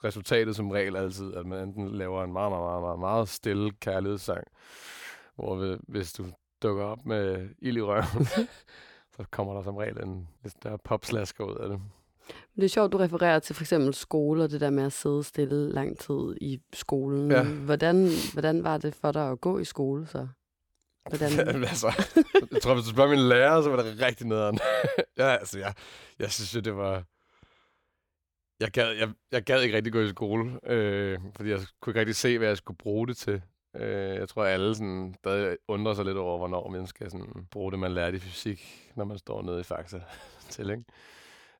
resultatet som regel altid, at man enten laver en meget, meget, meget, meget, meget stille kærlighedssang, hvor hvis du dukker op med ild i røven, så kommer der som regel en lidt større popslask ud af det. det er sjovt, du refererer til for eksempel skole og det der med at sidde stille lang tid i skolen. Ja. Hvordan, hvordan, var det for dig at gå i skole så? Ja, altså, jeg tror, hvis du spørger min lærer, så var det rigtig nederen. Ja, altså, jeg, jeg, synes det var... Jeg gad, jeg, jeg gad ikke rigtig gå i skole, øh, fordi jeg kunne ikke rigtig se, hvad jeg skulle bruge det til jeg tror, alle sådan, der undrer sig lidt over, hvornår man skal bruge det, man lærte i fysik, når man står nede i fakta til. Um,